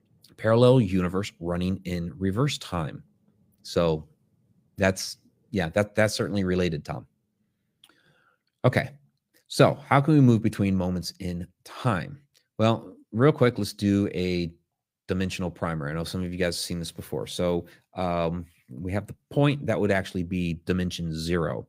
parallel universe running in reverse time. So that's yeah, that that's certainly related, Tom. Okay. So, how can we move between moments in time? Well, real quick, let's do a dimensional primer. I know some of you guys have seen this before. So, um, we have the point that would actually be dimension zero.